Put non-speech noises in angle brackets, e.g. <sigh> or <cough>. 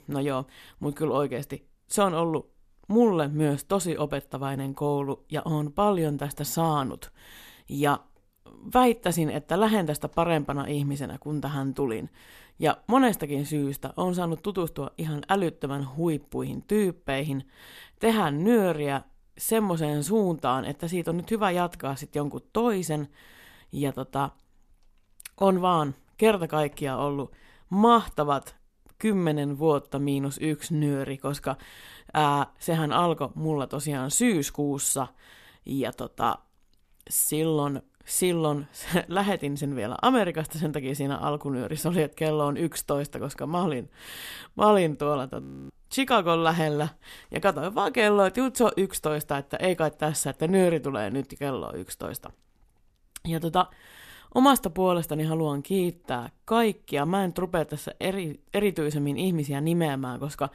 no joo, mutta kyllä oikeesti se on ollut mulle myös tosi opettavainen koulu ja oon paljon tästä saanut. Ja väittäsin, että lähden tästä parempana ihmisenä, kun tähän tulin. Ja monestakin syystä on saanut tutustua ihan älyttömän huippuihin tyyppeihin, tehän nyöriä semmoiseen suuntaan, että siitä on nyt hyvä jatkaa sitten jonkun toisen, ja tota, on vaan kertakaikkia ollut mahtavat kymmenen vuotta miinus yksi nyöri, koska ää, sehän alko mulla tosiaan syyskuussa, ja tota, silloin, silloin <lähden> lähetin sen vielä Amerikasta, sen takia siinä alkunyörissä oli, että kello on 11, koska mä olin, mä olin tuolla tota, Chicagon lähellä ja katsoin vaan kelloa, että just, se on 11, että ei kai tässä, että nyöri tulee nyt kello on 11. Ja tota, omasta puolestani haluan kiittää kaikkia. Mä en rupea tässä eri, erityisemmin ihmisiä nimeämään, koska